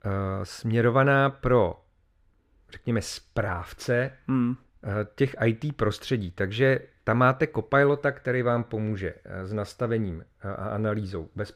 směrovaná pro, řekněme, správce hmm těch IT prostředí. Takže tam máte Copilota, který vám pomůže s nastavením a analýzou